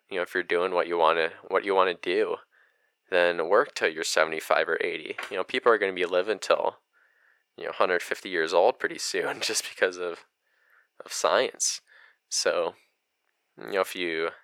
You know, if you're doing what you want to, what you want to do, then work till you're 75 or 80. You know, people are going to be living until, you know 150 years old pretty soon, just because of of science. So, you know, if you,